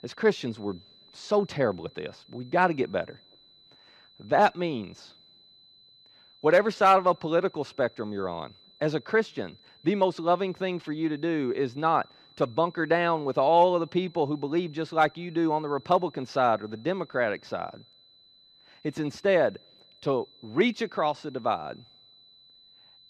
as christians we're so terrible at this we've got to get better that means whatever side of a political spectrum you're on as a Christian, the most loving thing for you to do is not to bunker down with all of the people who believe just like you do on the Republican side or the Democratic side. It's instead to reach across the divide